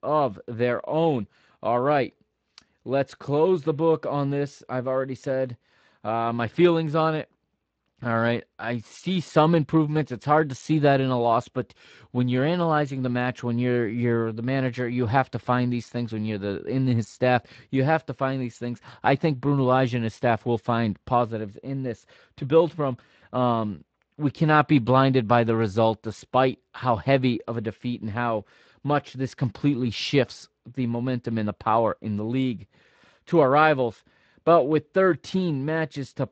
of their own. All right. Let's close the book on this. I've already said. Uh, my feelings on it all right I see some improvements it's hard to see that in a loss but when you're analyzing the match when you're you're the manager you have to find these things when you're the in his staff you have to find these things. I think Bruno Elijah and his staff will find positives in this to build from um, we cannot be blinded by the result despite how heavy of a defeat and how much this completely shifts the momentum and the power in the league to our rivals. But with 13 matches to